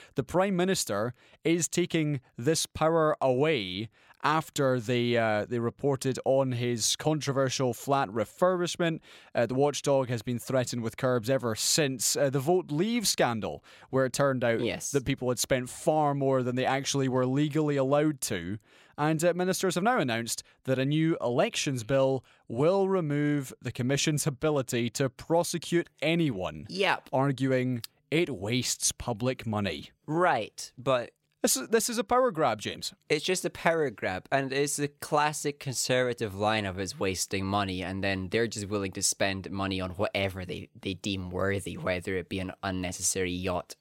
The prime minister is taking this power away after they uh, they reported on his controversial flat refurbishment. Uh, the watchdog has been threatened. With curbs ever since uh, the vote leave scandal, where it turned out yes. that people had spent far more than they actually were legally allowed to. And uh, ministers have now announced that a new elections bill will remove the commission's ability to prosecute anyone, yep. arguing it wastes public money. Right, but. This is this is a power grab, James. It's just a power grab, and it's the classic conservative line of is wasting money, and then they're just willing to spend money on whatever they they deem worthy, whether it be an unnecessary yacht